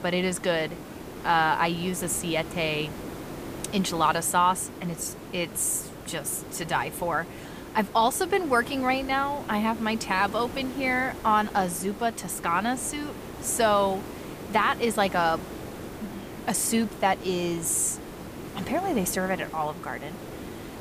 but it is good. Uh, I use a siete enchilada sauce, and it's it's just to die for. I've also been working right now. I have my tab open here on a zupa Toscana soup. So that is like a a soup that is apparently they serve it at Olive Garden,